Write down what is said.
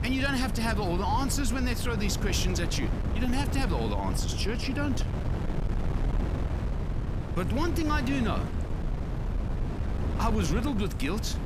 And you don't have to have all the answers when they throw these questions at you. You don't have to have all the answers, church. You don't. But one thing I do know I was riddled with guilt,